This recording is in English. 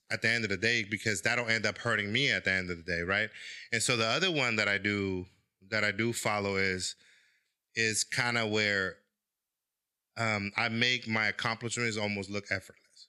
at the end of the day because that'll end up hurting me at the end of the day right and so the other one that i do that i do follow is is kind of where um, i make my accomplishments almost look effortless